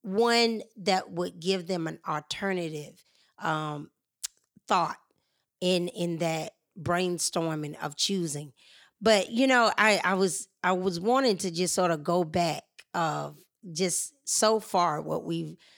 one that would give them an alternative um, thought in in that brainstorming of choosing but you know, I, I was I was wanting to just sort of go back of just so far what